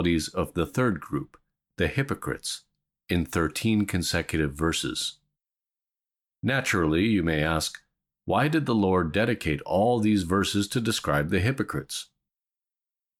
of the third group, the hypocrites, in 13 consecutive verses. Naturally, you may ask, why did the Lord dedicate all these verses to describe the hypocrites?